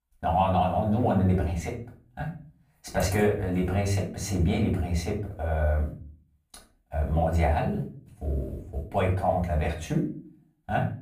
Non, non, non, nous, on a des principes. Hein? C'est parce que les principes, c'est bien les principes euh, mondiaux. Il ne faut, faut pas être contre la vertu. Hein?